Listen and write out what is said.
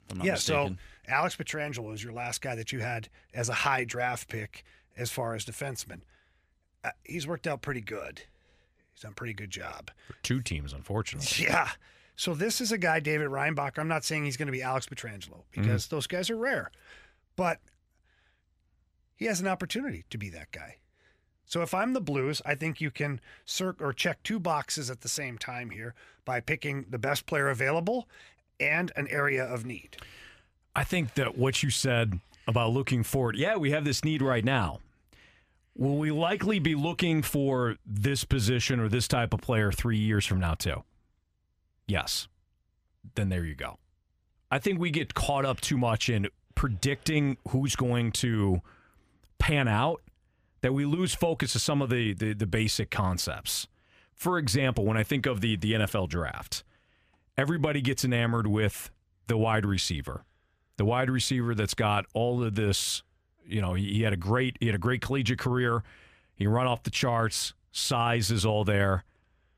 I'm not yeah, mistaken. so Alex Petrangelo is your last guy that you had as a high draft pick as far as defenseman. Uh, he's worked out pretty good. He's done a pretty good job. For two teams, unfortunately. Yeah. So this is a guy, David Reinbach. I'm not saying he's going to be Alex Petrangelo because mm-hmm. those guys are rare, but he has an opportunity to be that guy. So if I'm the blues, I think you can circ or check two boxes at the same time here by picking the best player available and an area of need. I think that what you said about looking forward. Yeah, we have this need right now. Will we likely be looking for this position or this type of player 3 years from now too? Yes. Then there you go. I think we get caught up too much in predicting who's going to pan out that we lose focus of some of the, the, the basic concepts. for example, when i think of the, the nfl draft, everybody gets enamored with the wide receiver. the wide receiver that's got all of this, you know, he, he, had a great, he had a great collegiate career, he run off the charts, size is all there.